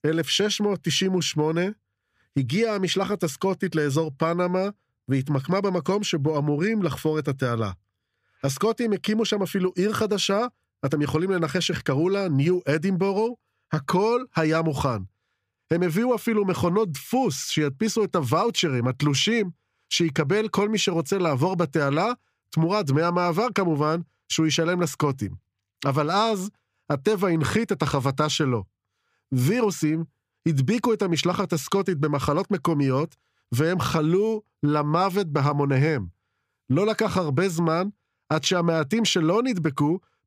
1698 הגיעה המשלחת הסקוטית לאזור פנמה והתמקמה במקום שבו אמורים לחפור את התעלה. הסקוטים הקימו שם אפילו עיר חדשה, אתם יכולים לנחש איך קראו לה ניו אדינבורו, הכל היה מוכן. הם הביאו אפילו מכונות דפוס שידפיסו את הוואוצ'רים, התלושים, שיקבל כל מי שרוצה לעבור בתעלה, תמורת דמי המעבר כמובן, שהוא ישלם לסקוטים. אבל אז, הטבע הנחית את החבטה שלו. וירוסים הדביקו את המשלחת הסקוטית במחלות מקומיות, והם חלו למוות בהמוניהם. לא לקח הרבה זמן עד שהמעטים שלא נדבקו,